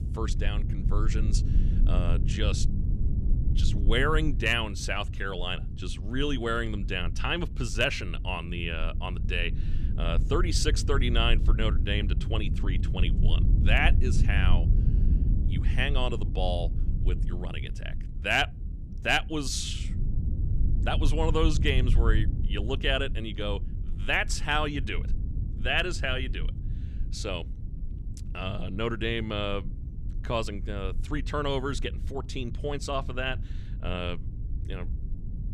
first down conversions. Uh, just just wearing down South Carolina. Just really wearing them down. Time of possession on the uh, on the day 36 uh, 39 for Notre Dame to 23 21. That is how you hang on to the ball with your running attack. That. That was that was one of those games where you look at it and you go, "That's how you do it. That is how you do it." So uh, Notre Dame uh, causing uh, three turnovers, getting 14 points off of that. Uh, you know,